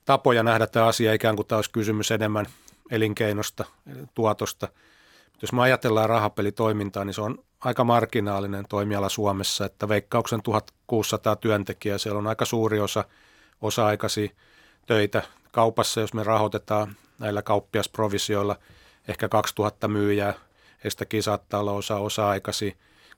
tapoja nähdä tämä asia, ikään kuin tämä olisi kysymys enemmän elinkeinosta, tuotosta. Jos me ajatellaan rahapelitoimintaa, niin se on aika marginaalinen toimiala Suomessa, että veikkauksen 1600 työntekijää. Siellä on aika suuri osa osa-aikaisia töitä kaupassa, jos me rahoitetaan näillä kauppiasprovisioilla ehkä 2000 myyjää. Heistäkin saattaa olla osa aikasi,